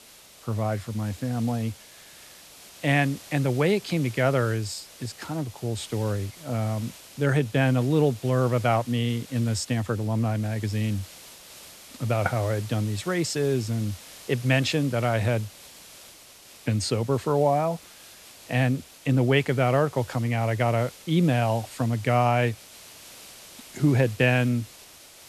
provide for my family and and the way it came together is is kind of a cool story um, there had been a little blurb about me in the Stanford Alumni Magazine about how I had done these races. And it mentioned that I had been sober for a while. And in the wake of that article coming out, I got an email from a guy who had been